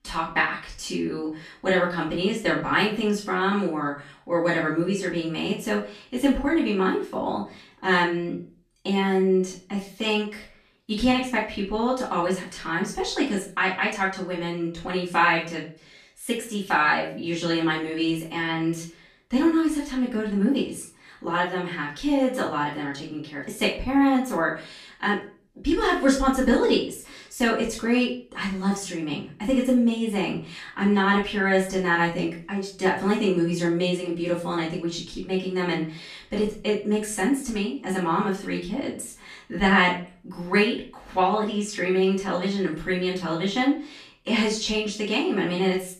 talk back to whatever companies they're buying things from or or whatever movies are being made so it's important to be mindful um, and i think you can't expect people to always have time, especially because I, I talk to women 25 to 65 usually in my movies, and they don't always have time to go to the movies. A lot of them have kids, a lot of them are taking care of sick parents or. Um, People have responsibilities, so it's great. I love streaming. I think it's amazing. I'm not a purist in that. I think I definitely think movies are amazing and beautiful, and I think we should keep making them. And but it's it makes sense to me as a mom of three kids that great quality streaming television and premium television it has changed the game. I mean, and it's,